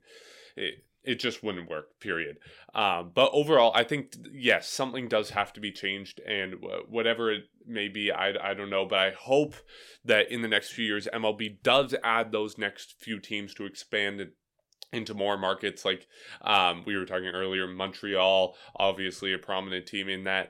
it it just wouldn't work period um but overall I think yes something does have to be changed and whatever it may be I, I don't know but I hope that in the next few years MLB does add those next few teams to expand it into more markets, like um, we were talking earlier, Montreal, obviously a prominent team in that.